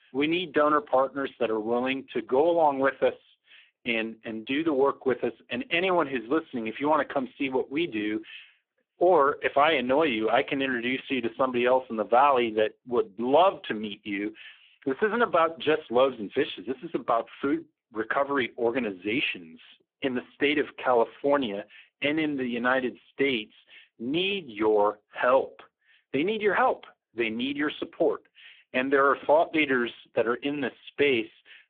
We need donor partners that are willing to go along with us and and do the work with us and anyone who's listening, if you want to come see what we do, or if I annoy you, I can introduce you to somebody else in the valley that would love to meet you. This isn't about just loaves and fishes. This is about food recovery organizations in the state of California and in the United States need your help. They need your help. They need your support. And there are thought leaders that are in this space